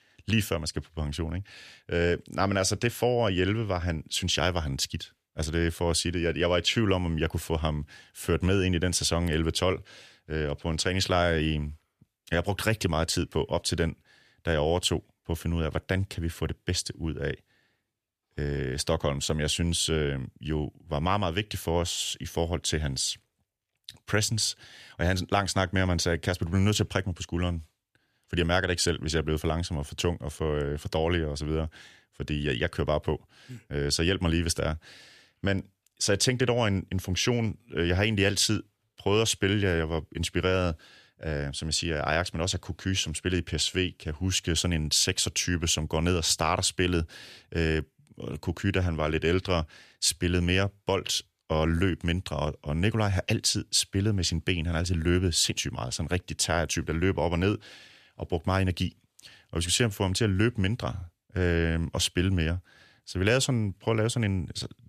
lige før man skal på pension. Ikke? Øh, nej, men altså det for at hjælpe var han, synes jeg, var han skidt. Altså det er for at sige det, jeg, jeg var i tvivl om om jeg kunne få ham ført med ind i den sæson 11-12 øh, og på en træningslejr i jeg har brugt rigtig meget tid på, op til den, der jeg overtog, på at finde ud af, hvordan kan vi få det bedste ud af øh, Stockholm, som jeg synes øh, jo var meget, meget vigtigt for os i forhold til hans presence. Og jeg har lang snakket med ham, man sagde, Kasper, du bliver nødt til at prikke mig på skulderen, fordi jeg mærker det ikke selv, hvis jeg er blevet for langsom og for tung og for, øh, for dårlig og så videre, fordi jeg, jeg kører bare på. Øh, så hjælp mig lige, hvis det er. Men så jeg tænkte lidt over en, en funktion. Øh, jeg har egentlig altid prøvet at spille, jeg, jeg var inspireret Uh, som jeg siger, Ajax, men også Kuky, som spillede i PSV, kan huske sådan en 26 type, som går ned og starter spillet. Øh, uh, Kuky, da han var lidt ældre, spillede mere bold og løb mindre, og, og Nikolaj har altid spillet med sin ben, han har altid løbet sindssygt meget, sådan en rigtig tager type, der løber op og ned og brugt meget energi. Og hvis vi skal se, om vi får ham til at løbe mindre uh, og spille mere, så vi lavede prøvede at lave sådan en,